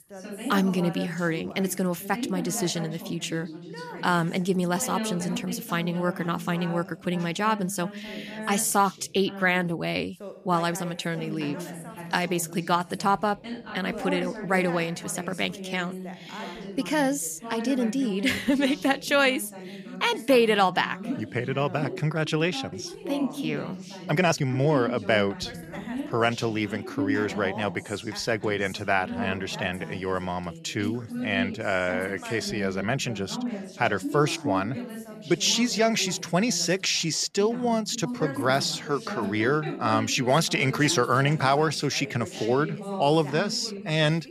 i'm going to be hurting and it's going to affect my decision in the future um, and give me less options in terms of finding work or not finding work or quitting my job and so i socked eight grand away while i was on maternity leave i basically got the top up and i put it right away into a separate bank account because i did indeed make that choice and paid it all back you paid it all back congratulations thank you i'm going to ask you more about parental leave and careers right now because we've segued into that i understand you're a mom of two and uh, casey as i mentioned just had her first one but she's young she's 26 she still wants to progress her career um, she wants to increase her earning power so she can afford all of this and